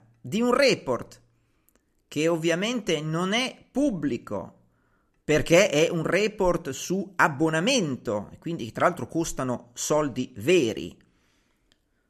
di un report che ovviamente non è pubblico perché è un report su abbonamento e quindi tra l'altro costano soldi veri.